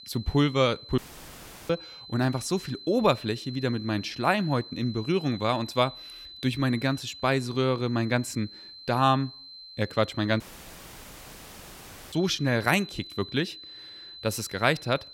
zu Pulver pulverisiert habe und einfach so viel Oberfläche wieder mit meinen Schleimhäuten in Berührung war und zwar durch meine ganze Speiseröhre, meinen ganzen Darm, äh Quatsch, meinen ganzen so schnell reinkickt wirklich, dass es gereicht hat